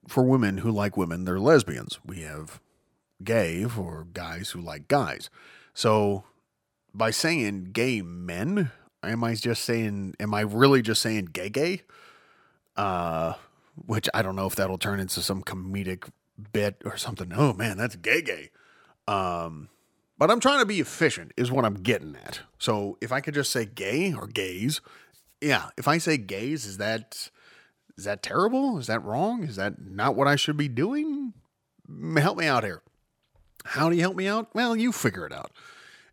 for women who like women. They're lesbians. We have gay for guys who like guys. So by saying gay men, am I just saying am I really just saying gay gay? Uh which I don't know if that'll turn into some comedic bit or something. Oh man, that's gay, gay. Um, but I'm trying to be efficient is what I'm getting at. So if I could just say gay or gays, yeah. If I say gays, is that, is that terrible? Is that wrong? Is that not what I should be doing? Help me out here. How do you help me out? Well, you figure it out